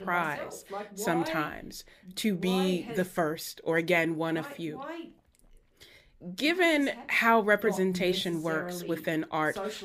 sometimes to be the first or, again, one of few. Given how representation works within art,